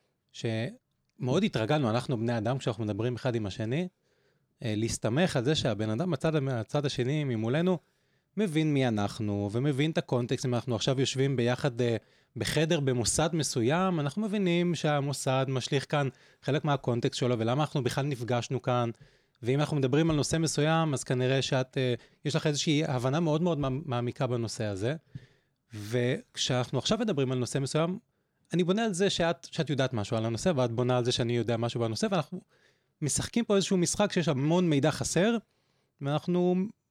שמאוד התרגלנו, אנחנו בני אדם, כשאנחנו מדברים אחד עם השני, להסתמך על זה שהבן אדם הצד, הצד השני, ממולנו, מבין מי אנחנו, ומבין את הקונטקסט, אם אנחנו עכשיו יושבים ביחד אה, בחדר במוסד מסוים, אנחנו מבינים שהמוסד משליך כאן חלק מהקונטקסט שלו, ולמה אנחנו בכלל נפגשנו כאן, ואם אנחנו מדברים על נושא מסוים, אז כנראה שאת, אה, יש לך איזושהי הבנה מאוד מאוד מעמיקה בנושא הזה. וכשאנחנו עכשיו מדברים על נושא מסוים, אני בונה על זה שאת, שאת יודעת משהו על הנושא, ואת בונה על זה שאני יודע משהו בנושא, ואנחנו משחקים פה איזשהו משחק שיש המון מידע חסר, ואנחנו...